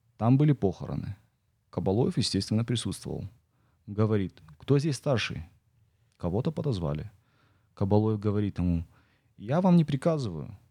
Там были похороны. Кабалоев, естественно, присутствовал. Говорит, кто здесь старший? Кого-то подозвали. Кабалоев говорит ему, я вам не приказываю,